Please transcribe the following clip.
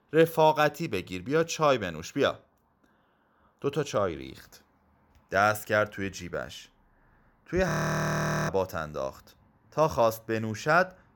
رفاقتی بگیر بیا چای بنوش بیا دو تا چای ریخت دست کرد توی جیبش توی نبات انداخت تا خواست بنوشد